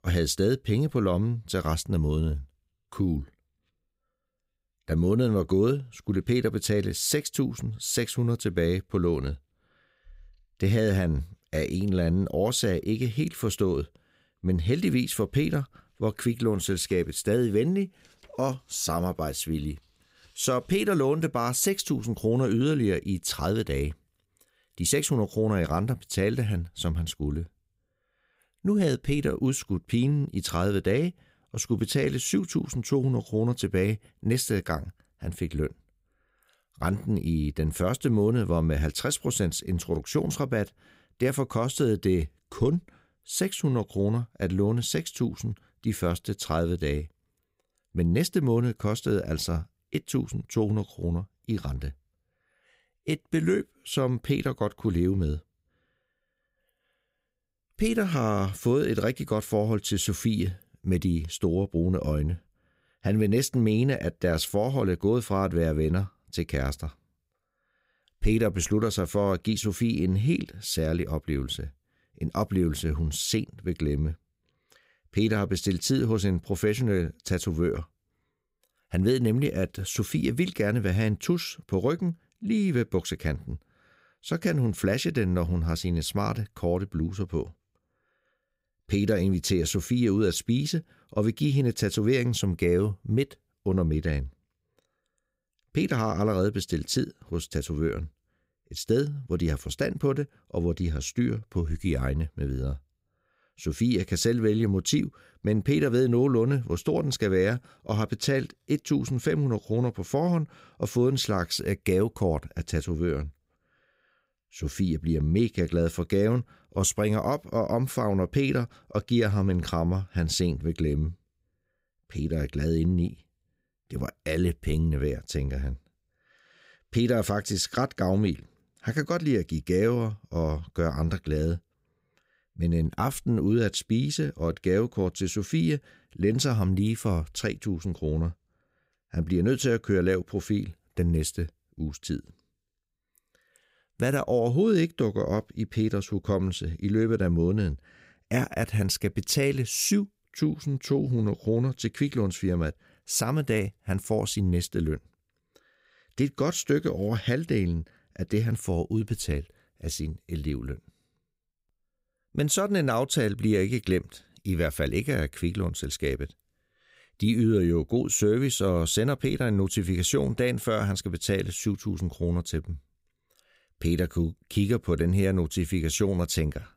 og havde stadig penge på lommen til resten af måneden. Cool. Da måneden var gået, skulle Peter betale 6.600 tilbage på lånet. Det havde han af en eller anden årsag ikke helt forstået, men heldigvis for Peter var kviklånsselskabet stadig venlig og samarbejdsvillig. Så Peter lånte bare 6.000 kroner yderligere i 30 dage. De 600 kroner i renter betalte han, som han skulle. Nu havde Peter udskudt pinen i 30 dage og skulle betale 7.200 kroner tilbage næste gang han fik løn. Renten i den første måned var med 50% introduktionsrabat, derfor kostede det kun 600 kroner at låne 6.000 de første 30 dage. Men næste måned kostede altså 1.200 kroner i rente. Et beløb, som Peter godt kunne leve med. Peter har fået et rigtig godt forhold til Sofie med de store brune øjne. Han vil næsten mene, at deres forhold er gået fra at være venner til kærester. Peter beslutter sig for at give Sofie en helt særlig oplevelse. En oplevelse, hun sent vil glemme. Peter har bestilt tid hos en professionel tatovør. Han ved nemlig, at Sofie vil gerne vil have en tus på ryggen lige ved buksekanten. Så kan hun flashe den, når hun har sine smarte, korte bluser på. Peter inviterer Sofie ud at spise og vil give hende tatoveringen som gave midt under middagen. Peter har allerede bestilt tid hos tatovøren. Et sted, hvor de har forstand på det og hvor de har styr på hygiejne med videre. Sofia kan selv vælge motiv, men Peter ved nogenlunde, hvor stor den skal være, og har betalt 1.500 kroner på forhånd og fået en slags af gavekort af tatovøren. Sofia bliver mega glad for gaven og springer op og omfavner Peter og giver ham en krammer, han sent vil glemme. Peter er glad indeni. Det var alle pengene værd, tænker han. Peter er faktisk ret gavmild. Han kan godt lide at give gaver og gøre andre glade, men en aften ude at spise og et gavekort til Sofie lænser ham lige for 3.000 kroner. Han bliver nødt til at køre lav profil den næste uges tid. Hvad der overhovedet ikke dukker op i Peters hukommelse i løbet af måneden, er, at han skal betale 7.200 kroner til kviklånsfirmaet samme dag, han får sin næste løn. Det er et godt stykke over halvdelen af det, han får udbetalt af sin elevløn. Men sådan en aftale bliver ikke glemt, i hvert fald ikke af kviklånsselskabet. De yder jo god service og sender Peter en notifikation dagen før, han skal betale 7.000 kroner til dem. Peter kigger på den her notifikation og tænker,